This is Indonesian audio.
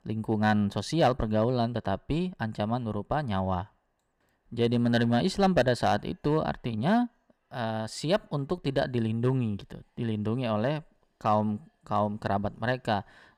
lingkungan sosial pergaulan tetapi ancaman berupa nyawa jadi menerima Islam pada saat itu artinya uh, siap untuk tidak dilindungi gitu dilindungi oleh kaum kaum kerabat mereka